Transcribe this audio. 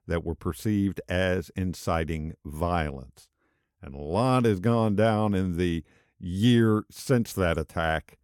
that were perceived as inciting violence and a lot has gone down in the year since that attack